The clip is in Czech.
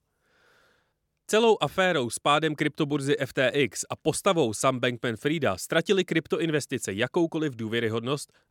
Celou aférou s pádem kryptoburzy FTX a postavou Sam Bankman Frieda ztratili kryptoinvestice jakoukoliv důvěryhodnost